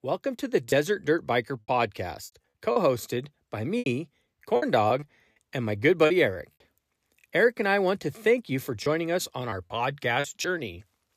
Welcome to the Desert Dirt Biker Podcast, co hosted by me, Corndog, and my good buddy Eric. Eric and I want to thank you for joining us on our podcast journey.